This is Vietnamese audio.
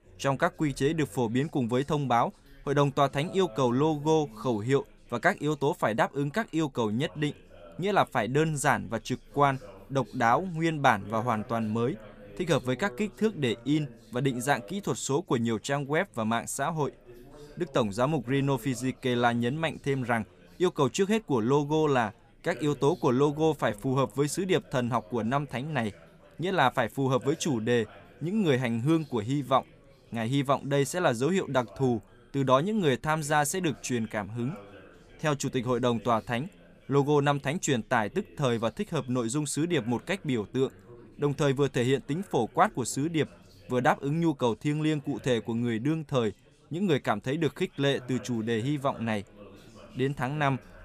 Trong các quy chế được phổ biến cùng với thông báo, hội đồng tòa thánh yêu cầu logo, khẩu hiệu và các yếu tố phải đáp ứng các yêu cầu nhất định, nghĩa là phải đơn giản và trực quan, độc đáo, nguyên bản và hoàn toàn mới, thích hợp với các kích thước để in và định dạng kỹ thuật số của nhiều trang web và mạng xã hội. Đức Tổng giám mục Rino Fisichella nhấn mạnh thêm rằng, yêu cầu trước hết của logo là các yếu tố của logo phải phù hợp với sứ điệp thần học của năm thánh này, nghĩa là phải phù hợp với chủ đề, những người hành hương của hy vọng. Ngài hy vọng đây sẽ là dấu hiệu đặc thù, từ đó những người tham gia sẽ được truyền cảm hứng. Theo Chủ tịch Hội đồng Tòa Thánh, logo năm thánh truyền tải tức thời và thích hợp nội dung sứ điệp một cách biểu tượng, đồng thời vừa thể hiện tính phổ quát của sứ điệp vừa đáp ứng nhu cầu thiêng liêng cụ thể của người đương thời, những người cảm thấy được khích lệ từ chủ đề hy vọng này. Đến tháng 5,